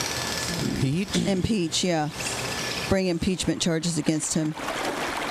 Impeach? Impeach, yeah. Bring impeachment charges against him.